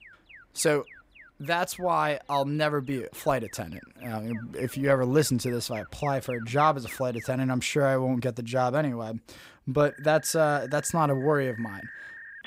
So. That's why I'll never be a flight attendant. Uh, if you ever listen to this, if I apply for a job as a flight attendant, I'm sure I won't get the job anyway. But that's uh, that's not a worry of mine.